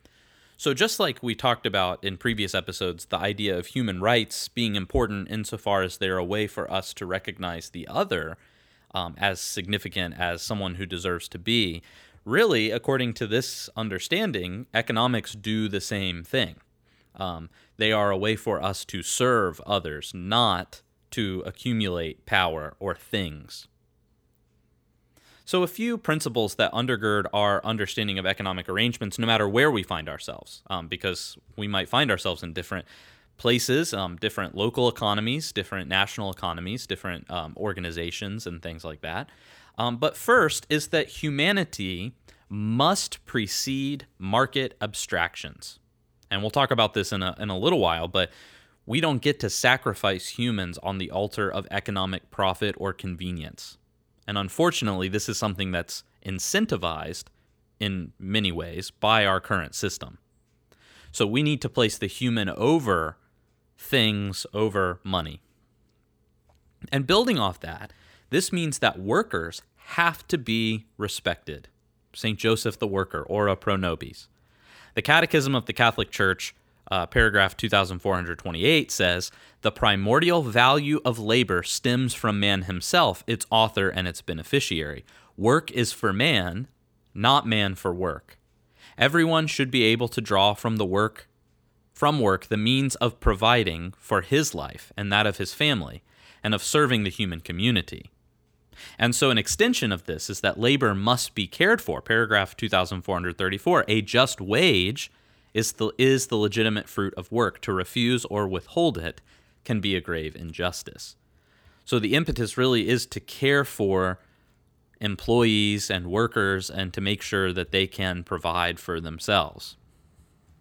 so, just like we talked about in previous episodes, the idea of human rights being important insofar as they're a way for us to recognize the other um, as significant as someone who deserves to be, really, according to this understanding, economics do the same thing. Um, they are a way for us to serve others, not to accumulate power or things so a few principles that undergird our understanding of economic arrangements no matter where we find ourselves um, because we might find ourselves in different places um, different local economies different national economies different um, organizations and things like that um, but first is that humanity must precede market abstractions and we'll talk about this in a, in a little while but we don't get to sacrifice humans on the altar of economic profit or convenience and unfortunately, this is something that's incentivized in many ways by our current system. So we need to place the human over things, over money. And building off that, this means that workers have to be respected. St. Joseph the worker, ora pro nobis. The Catechism of the Catholic Church. Uh, Paragraph 2428 says the primordial value of labor stems from man himself, its author, and its beneficiary. Work is for man, not man for work. Everyone should be able to draw from the work from work the means of providing for his life and that of his family and of serving the human community. And so, an extension of this is that labor must be cared for. Paragraph 2434 a just wage. Is the, is the legitimate fruit of work. To refuse or withhold it can be a grave injustice. So the impetus really is to care for employees and workers and to make sure that they can provide for themselves.